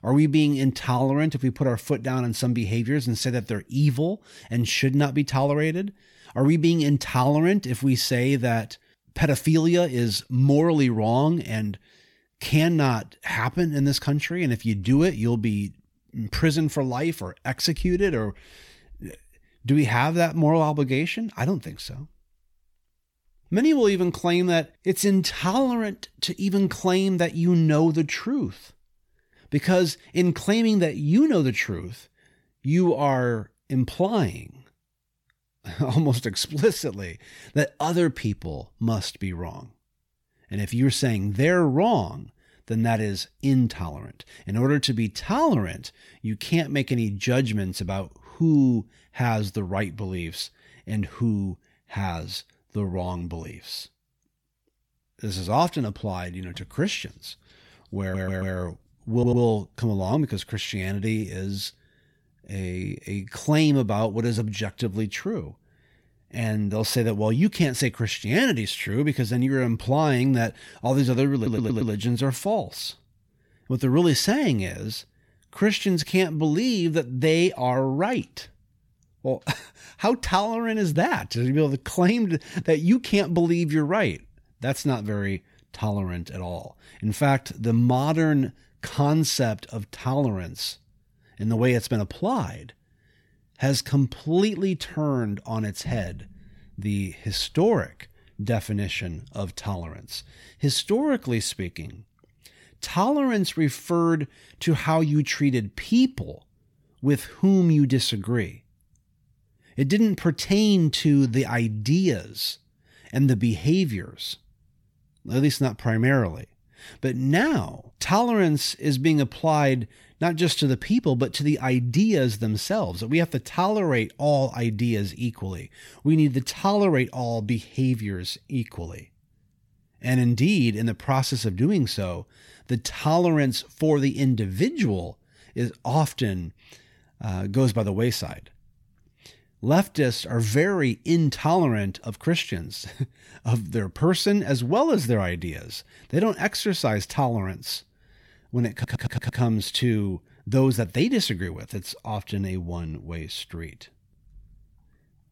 Are we being intolerant if we put our foot down on some behaviors and say that they're evil and should not be tolerated? Are we being intolerant if we say that pedophilia is morally wrong and cannot happen in this country? And if you do it, you'll be imprisoned for life or executed or do we have that moral obligation i don't think so many will even claim that it's intolerant to even claim that you know the truth because in claiming that you know the truth you are implying almost explicitly that other people must be wrong and if you're saying they're wrong then that is intolerant. In order to be tolerant, you can't make any judgments about who has the right beliefs and who has the wrong beliefs. This is often applied you know to Christians, where we'll come along because Christianity is a, a claim about what is objectively true. And they'll say that, well, you can't say Christianity' is true because then you're implying that all these other religions are false what they're really saying is christians can't believe that they are right well how tolerant is that to be able to claim that you can't believe you're right that's not very tolerant at all in fact the modern concept of tolerance in the way it's been applied has completely turned on its head the historic definition of tolerance historically speaking Tolerance referred to how you treated people with whom you disagree. It didn't pertain to the ideas and the behaviors, at least not primarily. But now, tolerance is being applied not just to the people, but to the ideas themselves. We have to tolerate all ideas equally. We need to tolerate all behaviors equally. And indeed, in the process of doing so, the tolerance for the individual is often uh, goes by the wayside. Leftists are very intolerant of Christians, of their person as well as their ideas. They don't exercise tolerance when it comes to those that they disagree with. It's often a one way street.